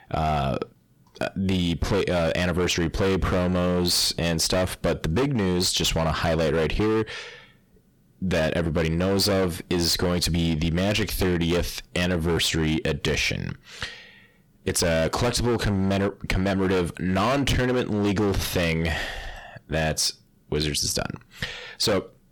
uh, the play, uh, anniversary play promos and stuff. But the big news just want to highlight right here that everybody knows of is going to be the Magic 30th anniversary edition. It's a collectible commem- commemorative non tournament legal thing that Wizards has done. So,